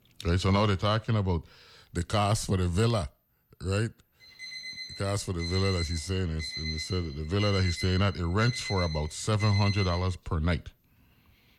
Right, so now they're talking about the cost for the villa, right? The cars for the villa that he's saying is in the the villa that he's staying at, it rents for about seven hundred dollars per night.